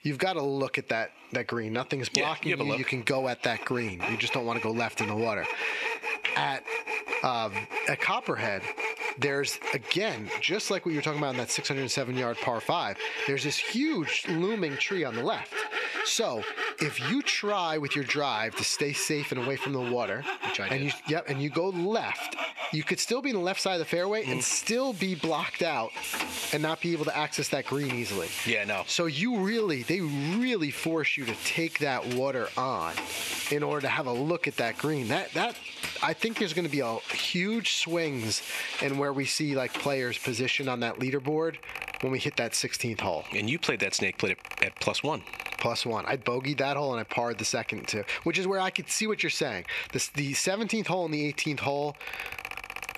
you've got to look at that that green nothing's blocking yeah, you you. you can go at that green you just don't want to go left in the water at uh at copperhead there's again just like what you were talking about in that 607 yard par five there's this huge looming tree on the left so if you try with your drive to stay safe and away from the water. Which I did. And you Yep, and you go left, you could still be on the left side of the fairway mm-hmm. and still be blocked out and not be able to access that green easily. Yeah, no. So you really, they really force you to take that water on in order to have a look at that green. That, that I think there's going to be a huge swings in where we see like players position on that leaderboard when we hit that 16th hole. And you played that snake play at plus one. Plus one. I bogeyed that hole and I parred the second two, which is where I could see what you're saying. The seventeenth hole and the eighteenth hole,